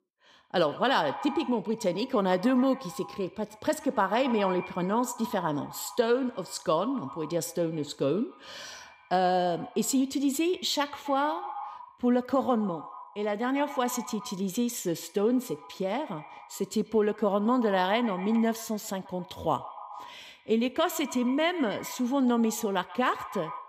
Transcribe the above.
Alors voilà, typiquement britannique, on a deux mots qui s'écrivent p- presque pareil, mais on les prononce différemment. Stone of Scone, on pourrait dire Stone of Scone. Euh, et c'est utilisé chaque fois pour le couronnement. Et la dernière fois c'était utilisé ce stone, cette pierre, c'était pour le couronnement de la reine en 1953. Et l'Écosse était même souvent nommée sur la carte